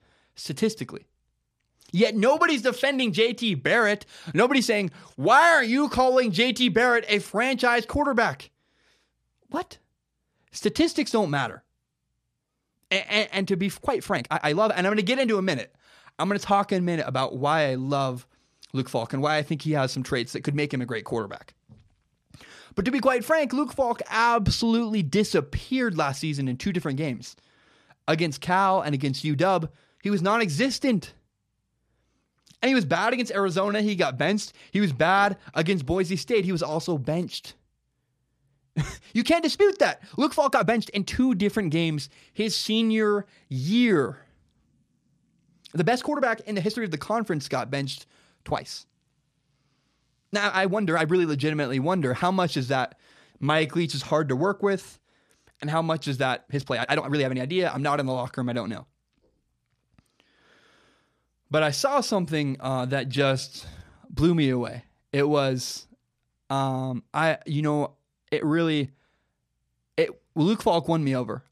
statistically. Yet nobody's defending JT Barrett. Nobody's saying, why are you calling JT Barrett a franchise quarterback? What? Statistics don't matter. And, and, and to be quite frank, I, I love, and I'm going to get into a minute. I'm going to talk in a minute about why I love Luke Falk and why I think he has some traits that could make him a great quarterback. But to be quite frank, Luke Falk absolutely disappeared last season in two different games against Cal and against UW. He was non existent. And he was bad against Arizona. He got benched. He was bad against Boise State. He was also benched. You can't dispute that. Luke Falk got benched in two different games his senior year. The best quarterback in the history of the conference got benched twice. Now, I wonder, I really legitimately wonder how much is that Mike Leach is hard to work with and how much is that his play? I, I don't really have any idea. I'm not in the locker room. I don't know. But I saw something uh, that just blew me away. It was. Um, I, you know, it really, it, Luke Falk won me over.